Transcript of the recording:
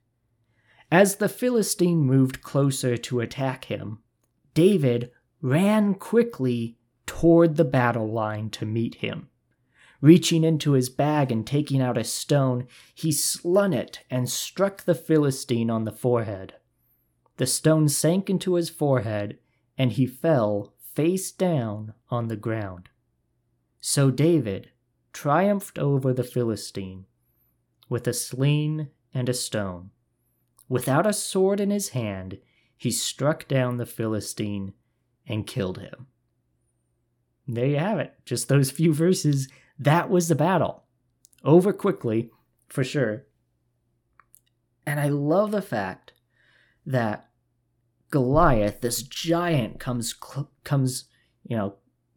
As the Philistine moved closer to attack him, David ran quickly toward the battle line to meet him. Reaching into his bag and taking out a stone, he slung it and struck the Philistine on the forehead. The stone sank into his forehead and he fell face down on the ground. So David triumphed over the Philistine with a sling and a stone. Without a sword in his hand, he struck down the philistine and killed him and there you have it just those few verses that was the battle over quickly for sure and i love the fact that goliath this giant comes comes you know